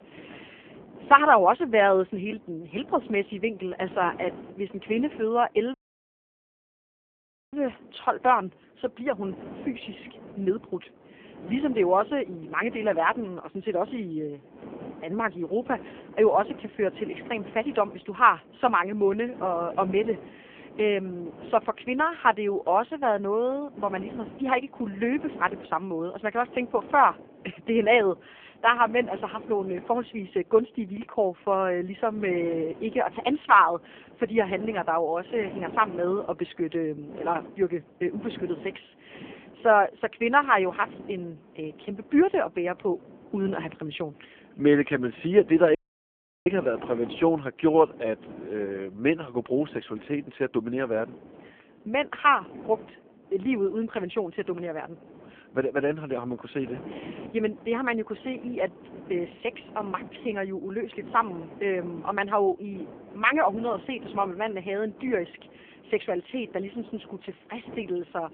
Så har der jo også været sådan hele den helbredsmæssige vinkel, altså, at hvis en kvinde føder 11 12 børn, så bliver hun fysisk nedbrudt. Ligesom det jo også i mange dele af verden og sådan set også i. Øh, Danmark i Europa, er jo også kan føre til ekstrem fattigdom, hvis du har så mange munde og, og mætte. Øhm, så for kvinder har det jo også været noget, hvor man ligesom, altså, de har ikke kunnet løbe fra det på samme måde. Altså man kan også tænke på, før DNA'et, der har mænd altså haft nogle forholdsvis gunstige vilkår for uh, ligesom uh, ikke at tage ansvaret for de her handlinger, der jo også hænger sammen med at beskytte eller dyrke uh, ubeskyttet sex. Så, så kvinder har jo haft en uh, kæmpe byrde at bære på, uden at have prævention. Men det kan man sige, at det, der ikke har været prævention, har gjort, at øh, mænd har kunnet bruge seksualiteten til at dominere verden? Mænd har brugt livet uden prævention til at dominere verden. Hvordan har, det, har man kunnet se det? Jamen, det har man jo kunnet se i, at øh, sex og magt hænger jo uløseligt sammen. Øhm, og man har jo i mange århundreder set det, som om at havde en dyrisk seksualitet, der ligesom sådan skulle tilfredsstille